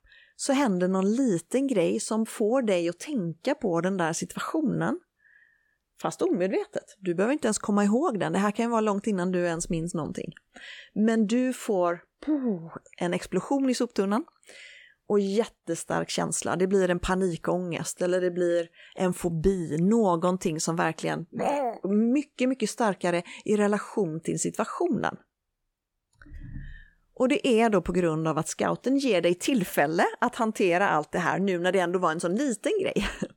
så händer någon liten grej som får dig att tänka på den där situationen. Fast omedvetet, du behöver inte ens komma ihåg den, det här kan ju vara långt innan du ens minns någonting. Men du får en explosion i soptunnan och jättestark känsla, det blir en panikångest eller det blir en fobi, någonting som verkligen är mycket, mycket starkare i relation till situationen. Och det är då på grund av att scouten ger dig tillfälle att hantera allt det här nu när det ändå var en sån liten grej.